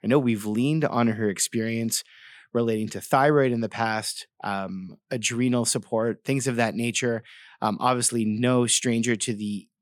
um i know we've leaned on her experience Relating to thyroid in the past, um, adrenal support, things of that nature. Um, obviously, no stranger to the